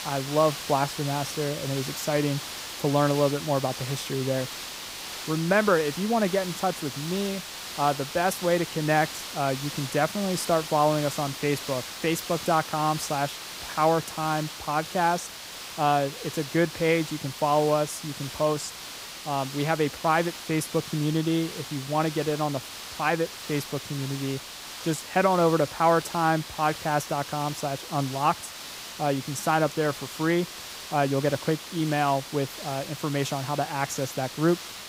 i love blaster master and it was exciting to learn a little bit more about the history there remember if you want to get in touch with me uh, the best way to connect uh, you can definitely start following us on facebook facebook.com slash power time podcast uh, it's a good page you can follow us you can post um, we have a private Facebook community. If you want to get in on the f- private Facebook community, just head on over to PowerTimePodcast.com/unlocked. Uh, you can sign up there for free. Uh, you'll get a quick email with uh, information on how to access that group.